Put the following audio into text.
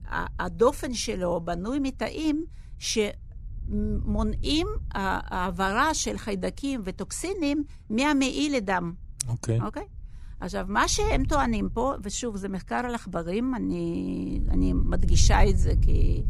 הדופן שלו בנוי מתאים שמונעים העברה של חיידקים וטוקסינים מהמעי לדם. אוקיי. Okay. Okay? עכשיו, מה שהם טוענים פה, ושוב, זה מחקר על עכברים, אני, אני מדגישה את זה, כי...